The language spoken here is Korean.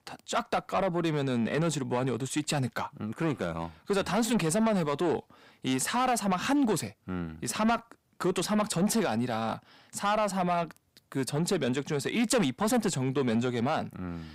쫙다 다 깔아버리면은 에너지를 무한히 얻을 수 있지 않을까. 그러니까요. 그래서 단순 계산만 해봐도 이 사하라 사막 한 곳에 음. 이 사막 그것도 사막 전체가 아니라 사하라 사막 그 전체 면적 중에서 1.2% 정도 면적에만